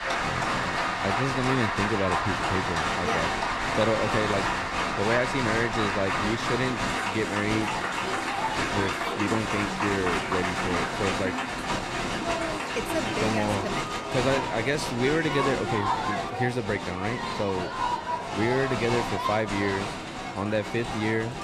Yeah, I'm, I just don't even think about a piece of paper. That's yeah. why. But okay, like the way I see marriage is like you shouldn't get married if you don't think you're ready for it. So it's like. It's a big come ass on. commitment. Because I, I guess we were together. Okay, th- here's the breakdown, right? Uh-huh. So we were together for five years. On that fifth year,